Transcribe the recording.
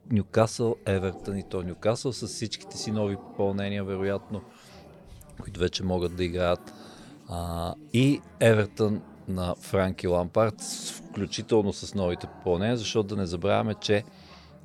Нюкасъл, Евертън и то Нюкасъл с всичките си нови попълнения вероятно, които вече могат да играят а, и Евертън на Франки Лампард, включително с новите попълнения, защото да не забравяме, че